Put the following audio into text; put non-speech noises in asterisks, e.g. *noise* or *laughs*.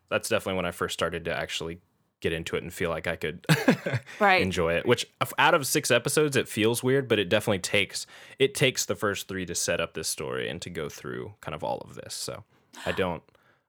that's definitely when I first started to actually get into it and feel like i could *laughs* right. enjoy it which out of six episodes it feels weird but it definitely takes it takes the first three to set up this story and to go through kind of all of this so i don't